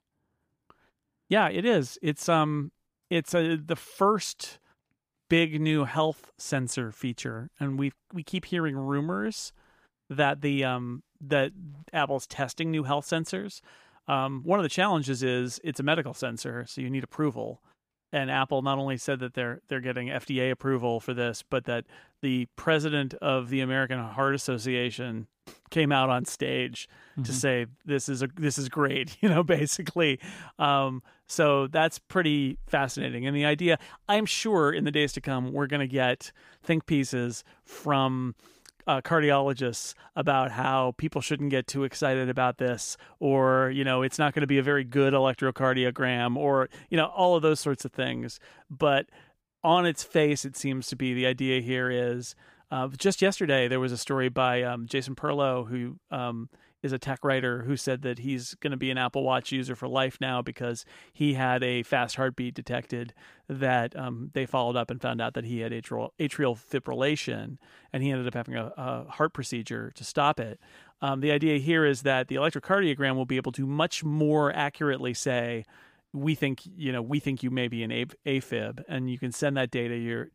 yeah it is it's um it's a the first big new health sensor feature and we we keep hearing rumors that the um that Apple's testing new health sensors um, one of the challenges is it's a medical sensor, so you need approval. And Apple not only said that they're they're getting FDA approval for this, but that the president of the American Heart Association came out on stage mm-hmm. to say this is a this is great, you know. Basically, um, so that's pretty fascinating. And the idea, I'm sure, in the days to come, we're going to get think pieces from. Uh, cardiologists about how people shouldn't get too excited about this, or, you know, it's not going to be a very good electrocardiogram or, you know, all of those sorts of things. But on its face, it seems to be the idea here is, uh, just yesterday, there was a story by, um, Jason Perlow, who, um, is a tech writer who said that he 's going to be an Apple watch user for life now because he had a fast heartbeat detected that um, they followed up and found out that he had atrial atrial fibrillation and he ended up having a, a heart procedure to stop it. Um, the idea here is that the electrocardiogram will be able to much more accurately say. We think you know. We think you may be an AFib, a- and you can send that data to your,